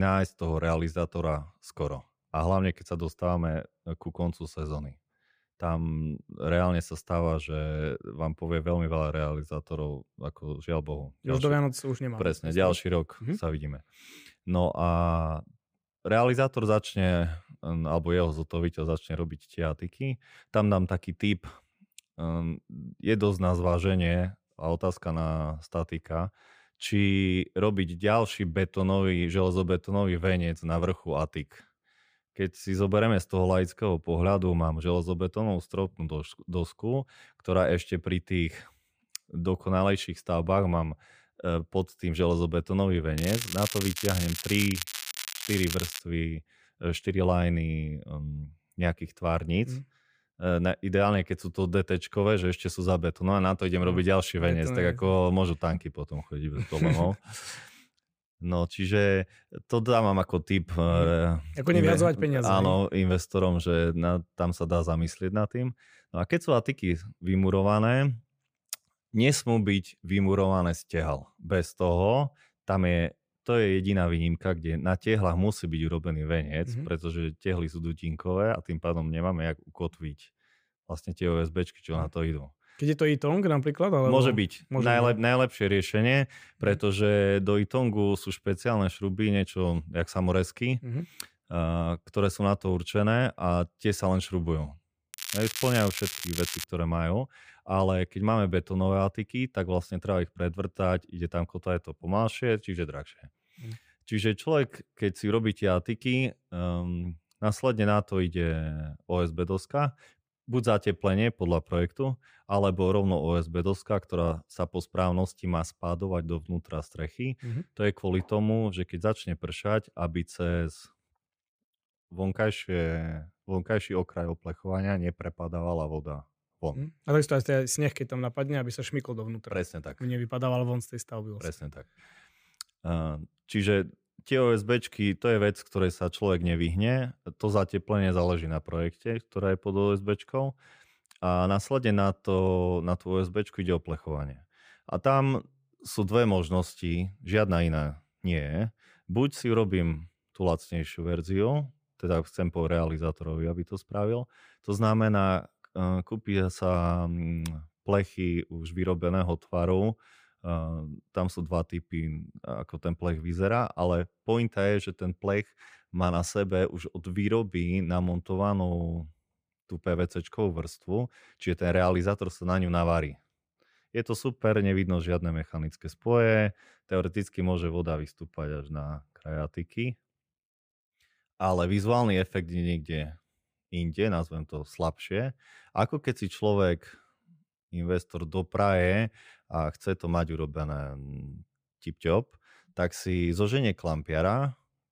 nájsť toho realizátora skoro. A hlavne, keď sa dostávame ku koncu sezóny tam reálne sa stáva, že vám povie veľmi veľa realizátorov, ako žiaľ Bohu. Vianoc už nemá. Presne, ďalší rok mm-hmm. sa vidíme. No a realizátor začne, alebo jeho zotoviteľ začne robiť tie atiky. Tam nám taký typ, um, je dosť na zváženie, a otázka na statika, či robiť ďalší betonový, železobetonový venec na vrchu atik keď si zoberieme z toho laického pohľadu, mám železobetónovú stropnú dosku, ktorá ešte pri tých dokonalejších stavbách mám pod tým železobetónový venec. Na to vyťahnem 3-4 vrstvy, 4 lajny nejakých tvárnic. Na, ideálne, keď sú to dt že ešte sú za betono. a na to idem robiť ďalší venec, tak ako môžu tanky potom chodiť bez problémov. No, čiže to dávam ako tip. Mm. Ako peniaze. Áno, investorom, že na, tam sa dá zamyslieť nad tým. No a keď sú atiky vymurované, nesmú byť vymurované z tehal. Bez toho, tam je, to je jediná výnimka, kde na tehlach musí byť urobený venec, mm-hmm. pretože tehly sú dutinkové a tým pádom nemáme, jak ukotviť vlastne tie OSBčky, čo na to idú. Keď je to e-tong, napríklad. Môže byť. Môže Najlep, najlepšie riešenie, pretože do e-tongu sú špeciálne šruby, niečo jak samoresky, mm-hmm. uh, ktoré sú na to určené a tie sa len šrubujú. Spĺňajú všetky veci, ktoré majú, ale keď máme betónové atiky, tak vlastne treba ich predvrtať, ide tam to je to pomalšie, čiže drahšie. Mm-hmm. Čiže človek, keď si robí tie atiky, um, následne na to ide OSB doska, Buď zateplenie podľa projektu, alebo rovno OSB doska, ktorá sa po správnosti má spádovať do vnútra strechy. Mm-hmm. To je kvôli tomu, že keď začne pršať, aby cez vonkajšie, vonkajší okraj oplechovania neprepadávala voda von. Mm. A to aj tam napadne, aby sa šmyklo dovnútra. Presne tak. Aby nevypadával von z tej stavby. Presne tak. Čiže tie OSBčky, to je vec, ktorej sa človek nevyhne. To zateplenie záleží na projekte, ktorá je pod OSBčkou. A následne na, to, na tú OSBčku ide o plechovanie. A tam sú dve možnosti, žiadna iná nie je. Buď si robím tú lacnejšiu verziu, teda chcem po realizátorovi, aby to spravil. To znamená, kúpia sa plechy už vyrobeného tvaru, Uh, tam sú dva typy, ako ten plech vyzerá, ale pointa je, že ten plech má na sebe už od výroby namontovanú tú pvc vrstvu, čiže ten realizátor sa na ňu navarí. Je to super, nevidno žiadne mechanické spoje, teoreticky môže voda vystúpať až na krajatiky, ale vizuálny efekt nie je niekde inde, nazvem to slabšie, ako keď si človek investor dopraje a chce to mať urobené tip-top, tak si zoženie klampiara,